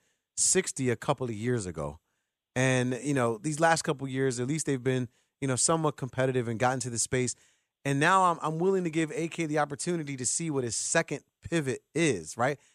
60 a couple of years ago. And you know, these last couple of years at least they've been, you know, somewhat competitive and gotten to the space. And now I'm I'm willing to give AK the opportunity to see what his second pivot is, right?